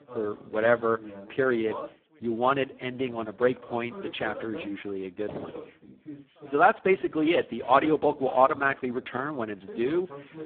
for whatever period, you want it ending on a break point, the chapter is usually a good one. So that 's basically it. The audiobook will automatically return when it's